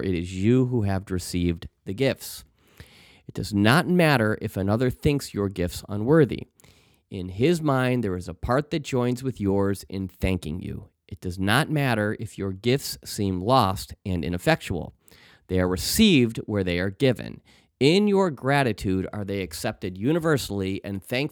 it is you who have received the gifts. It does not matter if another thinks your gifts unworthy. In his mind there is a part that joins with yours in thanking you. It does not matter if your gifts seem lost and ineffectual. They are received where they are given. In your gratitude are they accepted universally and